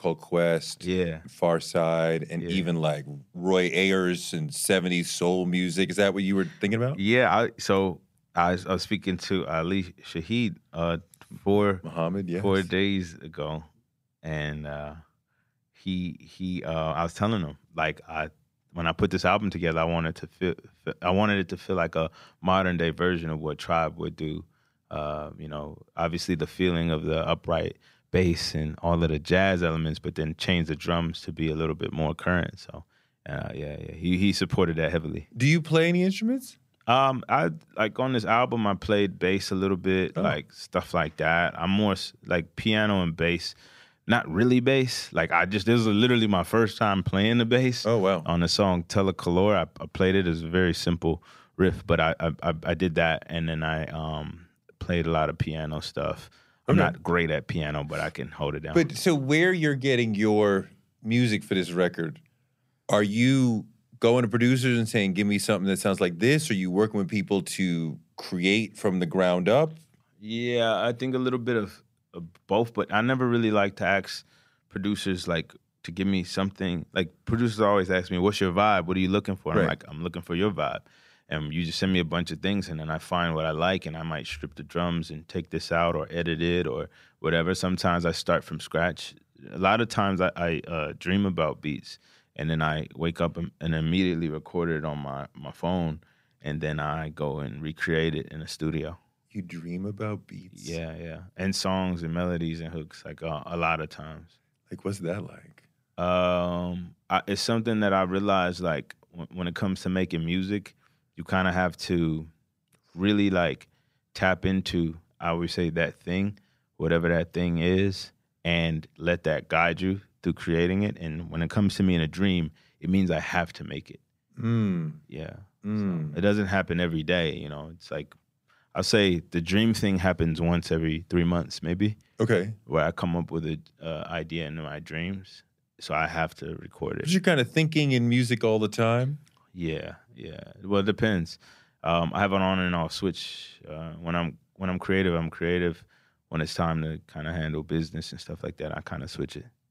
Quest, yeah, side and yeah. even like Roy Ayers and '70s soul music. Is that what you were thinking about? Yeah, I, so I was, I was speaking to Ali Shahid uh, four Muhammad, yes. four days ago, and uh, he he, uh, I was telling him like I when I put this album together, I wanted to feel, I wanted it to feel like a modern day version of what Tribe would do. Uh, you know obviously the feeling of the upright bass and all of the jazz elements but then change the drums to be a little bit more current so uh, yeah yeah he he supported that heavily do you play any instruments um, i like on this album i played bass a little bit oh. like stuff like that i'm more like piano and bass not really bass like i just this is literally my first time playing the bass oh well wow. on the song telecolor I, I played it, it as a very simple riff but I, I i did that and then i um Played a lot of piano stuff. I'm okay. not great at piano, but I can hold it down. But so where you're getting your music for this record, are you going to producers and saying, give me something that sounds like this? Or are you working with people to create from the ground up? Yeah, I think a little bit of, of both, but I never really like to ask producers like to give me something. Like producers always ask me, What's your vibe? What are you looking for? Right. I'm like, I'm looking for your vibe. And you just send me a bunch of things, and then I find what I like, and I might strip the drums and take this out or edit it or whatever. Sometimes I start from scratch. A lot of times I, I uh, dream about beats, and then I wake up and immediately record it on my, my phone, and then I go and recreate it in a studio. You dream about beats? Yeah, yeah. And songs, and melodies, and hooks, like uh, a lot of times. Like, what's that like? Um, I, it's something that I realized, like, w- when it comes to making music. You kind of have to really like tap into, I always say, that thing, whatever that thing is, and let that guide you through creating it. And when it comes to me in a dream, it means I have to make it. Mm. Yeah. Mm. So it doesn't happen every day. You know, it's like, I'll say the dream thing happens once every three months, maybe. Okay. Where I come up with an uh, idea in my dreams. So I have to record it. But you're kind of thinking in music all the time. Yeah. Yeah, well it depends. Um I have an on and off switch. Uh when I'm when I'm creative, I'm creative. When it's time to kind of handle business and stuff like that, I kind of switch it.